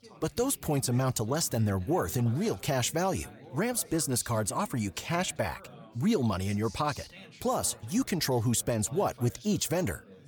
but those points amount to less than their worth in real cash value ramp's business cards offer you cash back real money in your pocket plus you control who spends what with each vendor